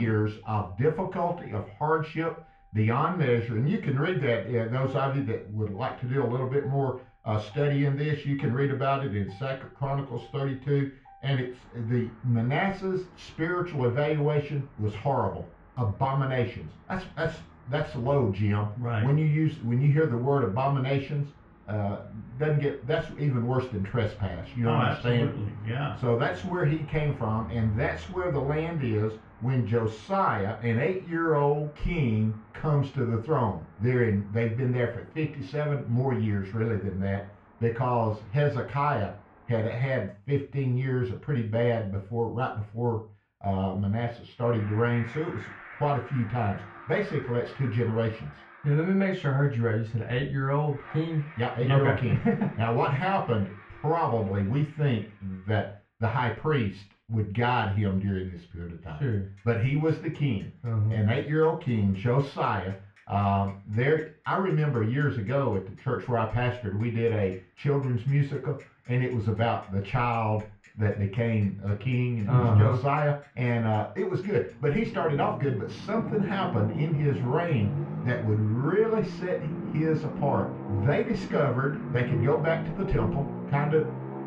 of difficulty, of hardship beyond measure. And you can read that. Uh, those of you that would like to do a little bit more uh, study in this, you can read about it in 2 Chronicles 32. And it's the Manasseh's spiritual evaluation was horrible. Abominations. That's, that's that's low, Jim. Right. When you use when you hear the word abominations, uh, doesn't get that's even worse than trespass. You oh, understand? Absolutely. Yeah. So that's where he came from, and that's where the land is when Josiah, an eight-year-old king, comes to the throne. They're in. They've been there for 57 more years, really, than that because Hezekiah had had 15 years of pretty bad before, right before uh, Manasseh started to reign. So it was. Quite a few times. Basically, that's two generations. Yeah, let me make sure I heard you right. You said eight-year-old king. Yeah, eight-year-old okay. old king. now, what happened? Probably, we think that the high priest would guide him during this period of time. Sure. but he was the king, uh-huh. an eight-year-old king, Josiah. Um, there, I remember years ago at the church where I pastored, we did a children's musical, and it was about the child. That became a king, and it uh-huh. was Josiah, and uh, it was good. But he started off good, but something happened in his reign that would really set his apart. They discovered they could go back to the temple. Kind of,